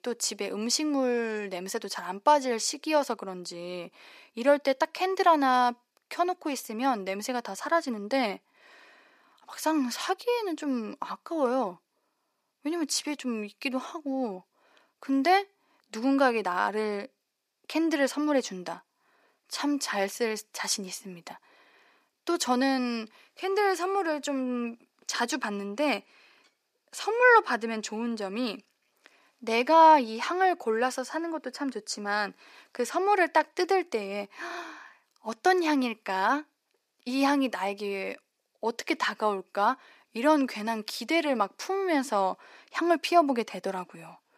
집에 음식물 냄새도 잘안 빠질 시기여서 그런지 이럴 때딱 캔들 하나 켜 놓고 있으면 냄새가 다 사라지는데 막상 사기에는 좀 아까워요. 왜냐면 집에 좀 있기도 하고. 근데 누군가에게 나를 캔들을 선물해 준다. 참잘쓸 자신 있습니다. 또 저는 캔들 선물을 좀 자주 받는데 선물로 받으면 좋은 점이 내가 이 향을 골라서 사는 것도 참 좋지만 그 선물을 딱 뜯을 때에 어떤 향일까 이 향이 나에게 어떻게 다가올까 이런 괜한 기대를 막 품으면서 향을 피워보게 되더라고요.